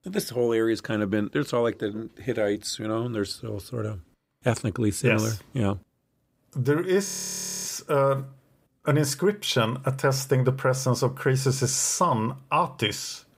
This whole area has kind of been... It's all like the Hittites, you know, and they're still sort of ethnically similar. Yes. Yeah, There is uh, an inscription attesting the presence of Croesus' son, Atis,